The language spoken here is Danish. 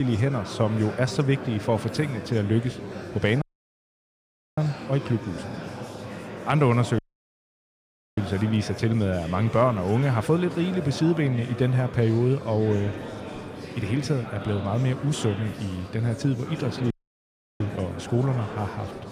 hænder, som jo er så vigtige for at få tingene til at lykkes på banerne og i klubhusene. Andre undersøgelser de viser til med, at mange børn og unge har fået lidt rigeligt på sidebenene i den her periode, og øh, i det hele taget er blevet meget mere usunde i den her tid, hvor idrætslivet og skolerne har haft